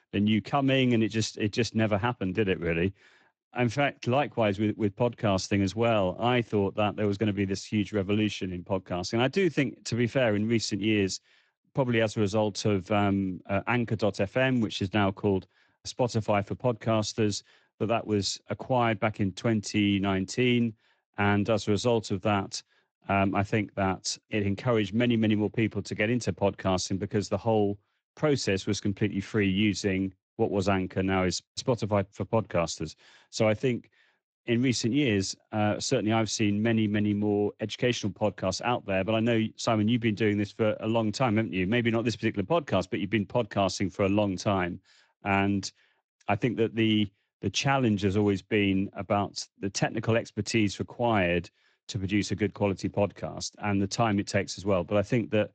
the new coming, and it just it just never happened, did it really? In fact, likewise with, with podcasting as well, I thought that there was going to be this huge revolution in podcasting. And I do think, to be fair, in recent years, probably as a result of um, uh, anchor.fm which is now called spotify for podcasters that that was acquired back in 2019 and as a result of that um, i think that it encouraged many many more people to get into podcasting because the whole process was completely free using what was anchor now is spotify for podcasters so i think in recent years, uh, certainly, I've seen many, many more educational podcasts out there. But I know Simon, you've been doing this for a long time, haven't you? Maybe not this particular podcast, but you've been podcasting for a long time. And I think that the the challenge has always been about the technical expertise required to produce a good quality podcast and the time it takes as well. But I think that